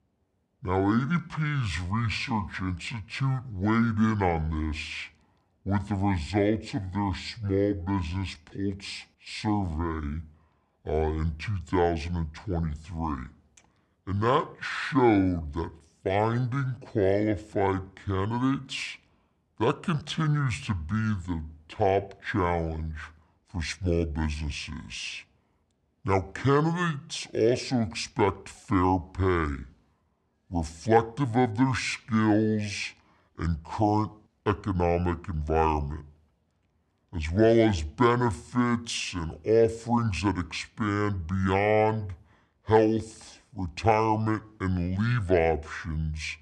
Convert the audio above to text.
Now, ADP's Research Institute weighed in on this with the results of their Small Business Pulse survey uh, in 2023. And that showed that finding qualified candidates. That continues to be the top challenge for small businesses. Now, candidates also expect fair pay, reflective of their skills and current economic environment, as well as benefits and offerings that expand beyond health, retirement, and leave options.